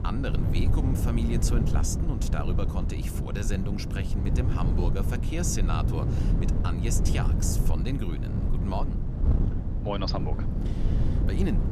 anderen Weg, um Familien zu entlasten. Und darüber konnte ich vor der Sendung sprechen mit dem Hamburger Verkehrssenator, mit Agnes Tjarks von den Grünen. Guten Morgen. Moin aus Hamburg. Bei Ihnen